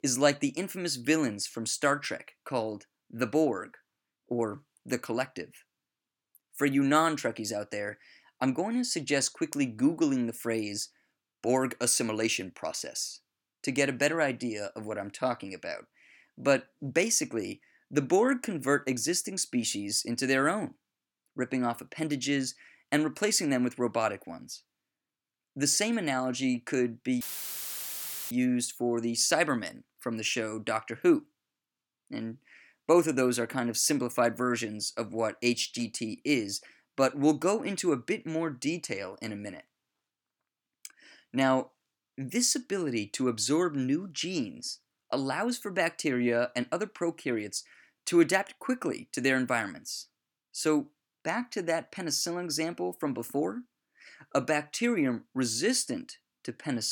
is like the infamous villains from Star Trek called the Borg, or the Collective. For you non Truckies out there, I'm going to suggest quickly Googling the phrase Borg Assimilation Process to get a better idea of what I'm talking about. But basically, the Borg convert existing species into their own, ripping off appendages and replacing them with robotic ones. The same analogy could be used for the Cybermen from the show Doctor Who. And both of those are kind of simplified versions of what HGT is, but we'll go into a bit more detail in a minute. Now, this ability to absorb new genes allows for bacteria and other prokaryotes. To adapt quickly to their environments. So, back to that penicillin example from before, a bacterium resistant to